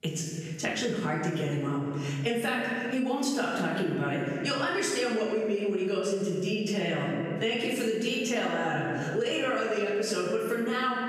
It's it's actually hard to get him up. In fact, he won't stop talking about it. You'll understand what we mean when he goes into detail. Thank you for the detail, Adam, later on the episode. But for now,